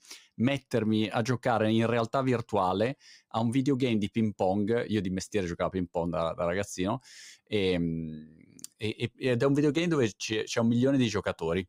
mettermi a giocare in realtà virtuale a un videogame di ping pong io di mestiere giocavo a ping pong da ragazzino e ed è un videogame dove c'è un milione di giocatori